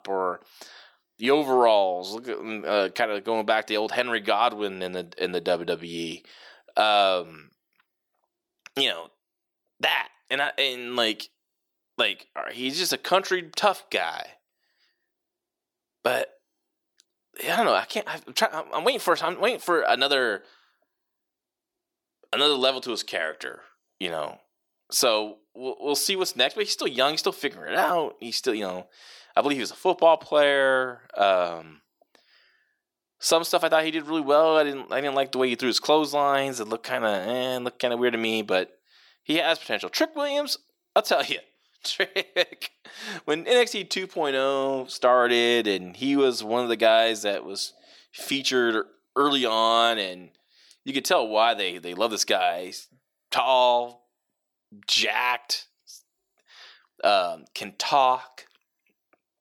or the overalls. Look, uh, kind of going back to the old Henry Godwin in the in the WWE. Um, you know that, and I, and like, like right, he's just a country tough guy, but i don't know i can't I'm, trying, I'm waiting for i'm waiting for another another level to his character you know so we'll, we'll see what's next but he's still young he's still figuring it out he's still you know i believe he was a football player um some stuff i thought he did really well i didn't i didn't like the way he threw his clothes lines it looked kind of eh, and looked kind of weird to me but he has potential trick williams i'll tell you Trick. When NXT 2.0 started, and he was one of the guys that was featured early on, and you could tell why they they love this guy. He's tall, jacked, um, can talk,